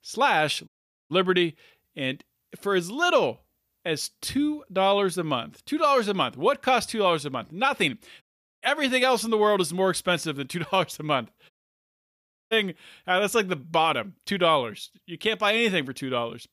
slash lionsofliberty and for as little... As two dollars a month, two dollars a month. What costs two dollars a month? Nothing. everything else in the world is more expensive than two dollars a month. That's thing. Uh, that's like the bottom. Two dollars. You can't buy anything for two dollars,